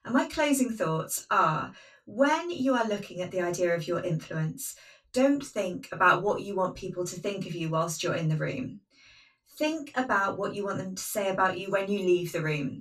And my closing thoughts are when you are looking at the idea of your influence, don't think about what you want people to think of you whilst you're in the room. Think about what you want them to say about you when you leave the room